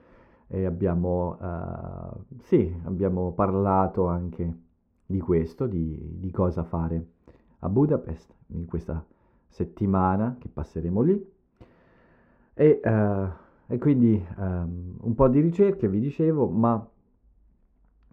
e abbiamo uh, sì abbiamo parlato anche di questo di, di cosa fare a Budapest in questa settimana che passeremo lì e uh, e quindi um, un po' di ricerche vi dicevo, ma